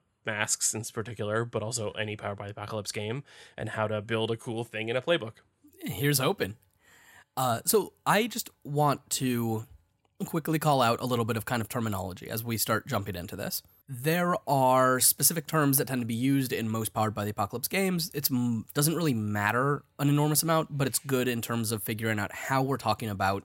masks in particular, but also any power by apocalypse game and how to build a cool thing in a playbook. Here's open. Uh, so I just want to quickly call out a little bit of kind of terminology as we start jumping into this. There are specific terms that tend to be used in most Powered by the Apocalypse games. It's m- doesn't really matter an enormous amount, but it's good in terms of figuring out how we're talking about